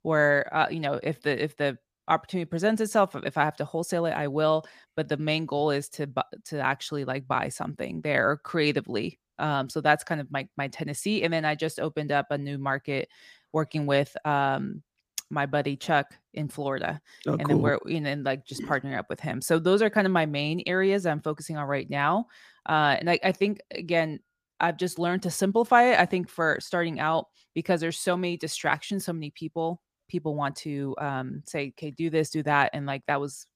where, uh, you know, if the, if the opportunity presents itself, if I have to wholesale it, I will, but the main goal is to, bu- to actually like buy something there creatively. Um, so that's kind of my, my Tennessee. And then I just opened up a new market working with, um, my buddy Chuck in Florida oh, and, cool. then and then we're you and like just partnering up with him. So those are kind of my main areas I'm focusing on right now. Uh, and I, I think again, i've just learned to simplify it i think for starting out because there's so many distractions so many people people want to um, say okay do this do that and like that was